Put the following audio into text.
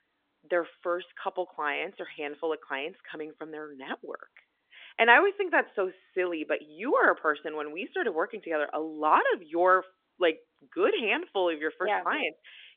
their first couple clients or handful of clients coming from their network and i always think that's so silly but you are a person when we started working together a lot of your like good handful of your first yes. clients